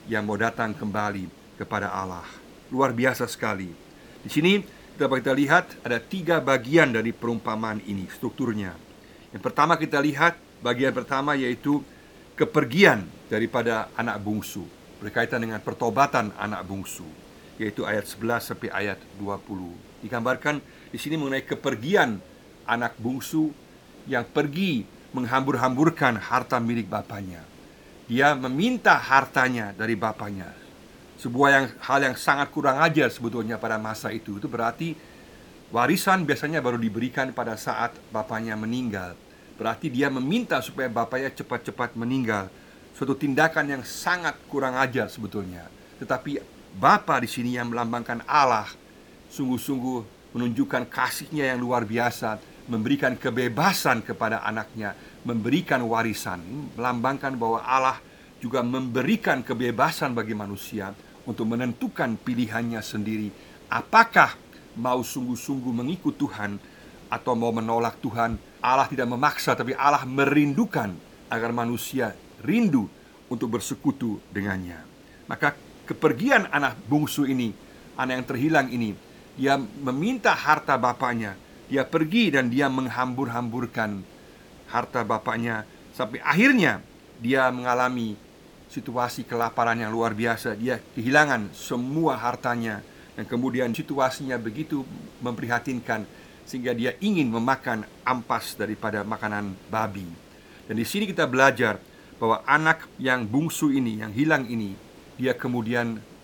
yang mau datang kembali kepada Allah. Luar biasa sekali. Di sini kita lihat ada tiga bagian dari perumpamaan ini strukturnya. Yang pertama kita lihat bagian pertama yaitu kepergian daripada anak bungsu berkaitan dengan pertobatan anak bungsu yaitu ayat 11 sampai ayat 20. Digambarkan di sini mengenai kepergian anak bungsu yang pergi menghambur-hamburkan harta milik bapaknya. Dia meminta hartanya dari bapaknya. Sebuah yang hal yang sangat kurang ajar sebetulnya pada masa itu. Itu berarti warisan biasanya baru diberikan pada saat bapaknya meninggal. Berarti dia meminta supaya bapaknya cepat-cepat meninggal. Suatu tindakan yang sangat kurang ajar sebetulnya. Tetapi bapak di sini yang melambangkan Allah... ...sungguh-sungguh menunjukkan kasihnya yang luar biasa. Memberikan kebebasan kepada anaknya. Memberikan warisan. Ini melambangkan bahwa Allah juga memberikan kebebasan bagi manusia... Untuk menentukan pilihannya sendiri Apakah mau sungguh-sungguh mengikut Tuhan Atau mau menolak Tuhan Allah tidak memaksa Tapi Allah merindukan Agar manusia rindu Untuk bersekutu dengannya Maka kepergian anak bungsu ini Anak yang terhilang ini Dia meminta harta bapaknya Dia pergi dan dia menghambur-hamburkan Harta bapaknya Sampai akhirnya dia mengalami situasi kelaparan yang luar biasa Dia kehilangan semua hartanya Dan kemudian situasinya begitu memprihatinkan Sehingga dia ingin memakan ampas daripada makanan babi Dan di sini kita belajar bahwa anak yang bungsu ini, yang hilang ini Dia kemudian